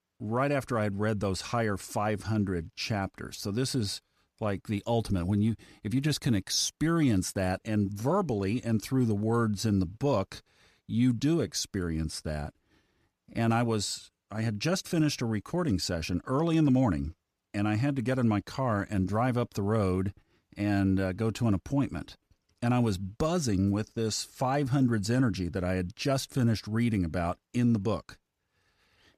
right after i had read those higher 500 chapters so this is like the ultimate when you if you just can experience that and verbally and through the words in the book you do experience that and i was i had just finished a recording session early in the morning and i had to get in my car and drive up the road and uh, go to an appointment and i was buzzing with this 500s energy that i had just finished reading about in the book